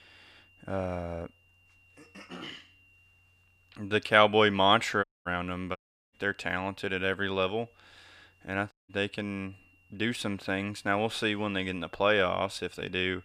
the cowboy mantra around them, but think they're talented at every level and I think they can do some things. Now we'll see when they get in the playoffs if they do